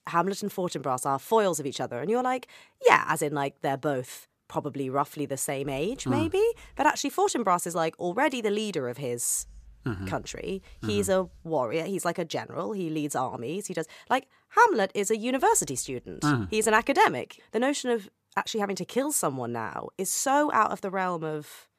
Hamlet and Fortinbras are foils of each other. And you're like, yeah, as in, like, they're both probably roughly the same age, maybe. Mm. But actually, Fortinbras is like already the leader of his mm-hmm. country. Mm-hmm. He's a warrior. He's like a general. He leads armies. He does, like, Hamlet is a university student. Uh-huh. He's an academic. The notion of actually having to kill someone now is so out of the realm of